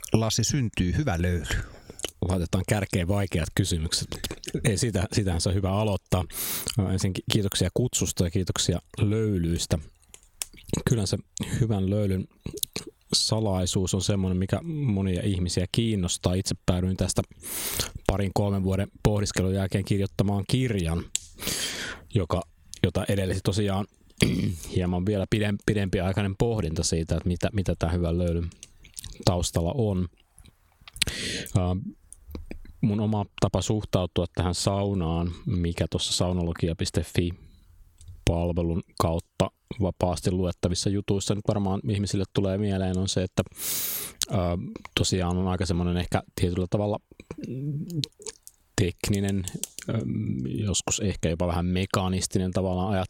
Lassi, syntyy hyvä löyly? Laitetaan kärkeen vaikeat kysymykset, mutta ei sitä, se on hyvä aloittaa. Ensin kiitoksia kutsusta ja kiitoksia löylyistä. Kyllä se hyvän löylyn salaisuus on semmoinen, mikä monia ihmisiä kiinnostaa. Itse päädyin tästä parin kolmen vuoden pohdiskelun jälkeen kirjoittamaan kirjan, joka, jota edellisi tosiaan hieman vielä pidem- pidempi, aikainen pohdinta siitä, että mitä, mitä tämä hyvän löylyn taustalla on. Ä, mun oma tapa suhtautua tähän saunaan, mikä tuossa saunologia.fi-palvelun kautta vapaasti luettavissa jutuissa nyt varmaan ihmisille tulee mieleen, on se, että ä, tosiaan on aika semmoinen ehkä tietyllä tavalla tekninen, ä, joskus ehkä jopa vähän mekanistinen tavalla